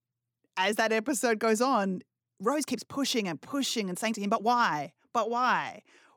as that episode goes on, Rose keeps pushing and pushing and saying to him, but why? But why?